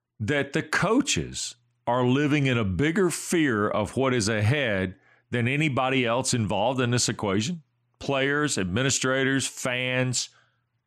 that the coaches are living in a bigger fear of what is ahead than anybody else involved in this equation? Players, administrators, fans,